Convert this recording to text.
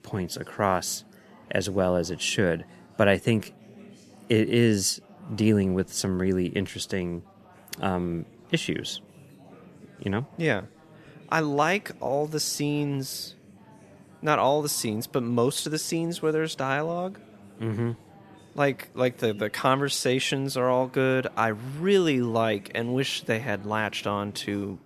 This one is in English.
points across as well as it should but i think it is dealing with some really interesting um issues you know yeah i like all the scenes not all the scenes but most of the scenes where there's dialogue mhm like like the the conversations are all good i really like and wish they had latched on to